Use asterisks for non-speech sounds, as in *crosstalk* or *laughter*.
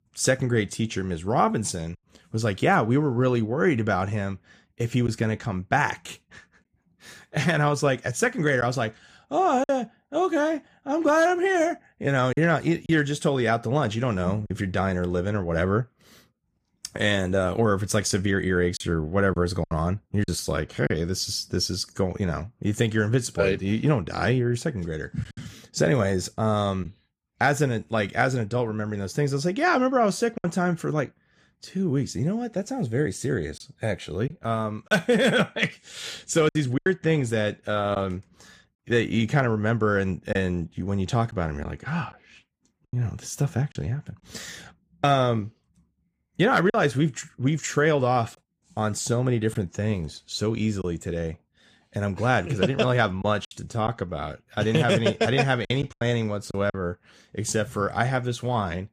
Second grade teacher, Ms. Robinson, was like, Yeah, we were really worried about him if he was going to come back. *laughs* and I was like, At second grader, I was like, Oh, okay. I'm glad I'm here. You know, you're not, you're just totally out to lunch. You don't know if you're dying or living or whatever. And, uh, or if it's like severe earaches or whatever is going on. You're just like, Hey, this is, this is going, you know, you think you're invincible. Right. You, you don't die. You're a second grader. *laughs* so, anyways, um, as an, like, as an adult remembering those things i was like yeah i remember i was sick one time for like two weeks you know what that sounds very serious actually um, *laughs* like, so it's these weird things that um, that you kind of remember and, and when you talk about them you're like oh you know this stuff actually happened um, you know i realize we've, we've trailed off on so many different things so easily today and I'm glad because I didn't really have much to talk about. I didn't have any. I didn't have any planning whatsoever, except for I have this wine,